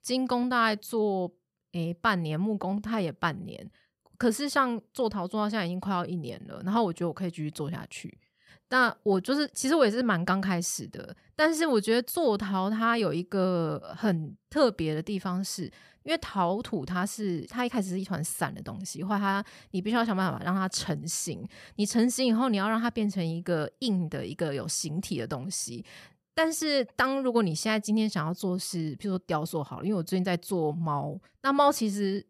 金工大概做诶、欸、半年，木工它也半年。可是，像做陶做到现在已经快要一年了，然后我觉得我可以继续做下去。那我就是，其实我也是蛮刚开始的，但是我觉得做陶它有一个很特别的地方是，是因为陶土它是它一开始是一团散的东西，或它你必须要想办法让它成型。你成型以后，你要让它变成一个硬的一个有形体的东西。但是，当如果你现在今天想要做是，比如说雕塑好了，因为我最近在做猫，那猫其实